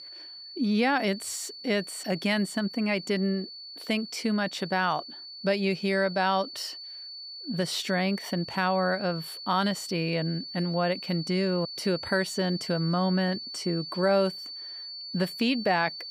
yeah, it's it's again, something I didn't think too much about. but you hear about the strength and power of honesty and and what it can do to a person, to a moment, to growth, the feedback,